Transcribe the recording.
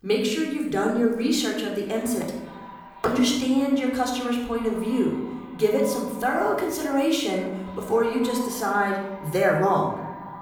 Make sure you've done your research of the incident. Understand your customer's point of view. Give it some thorough consideration before you just decide they're wrong.